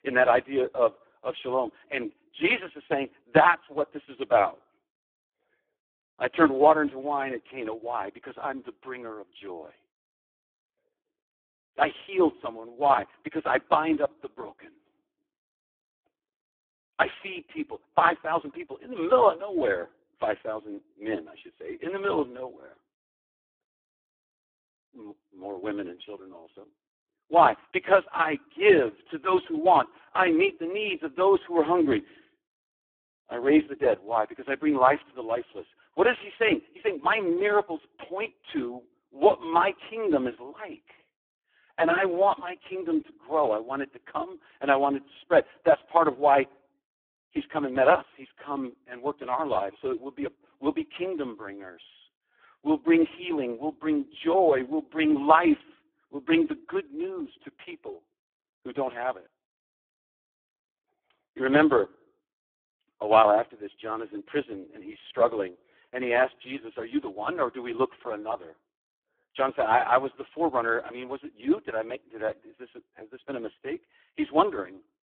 in that idea of, of shalom. And Jesus is saying, That's what this is about. I turned water into wine at Cana. Why? Because I'm the bringer of joy. I healed someone. Why? Because I bind up the broken. I feed people 5,000 people in the middle of nowhere. 5,000 men, I should say, in the middle of nowhere. M- more women and children also. Why? Because I give to those who want, I meet the needs of those who are hungry. I raise the dead. Why? Because I bring life to the lifeless. What is he saying? He's saying, my miracles point to what my kingdom is like. And I want my kingdom to grow. I want it to come and I want it to spread. That's part of why he's come and met us. He's come and worked in our lives so that we'll be, a, we'll be kingdom bringers. We'll bring healing. We'll bring joy. We'll bring life. We'll bring the good news to people who don't have it. You remember a while after this john is in prison and he's struggling and he asked jesus are you the one or do we look for another john said i, I was the forerunner i mean was it you did i make did I, is this, has this been a mistake he's wondering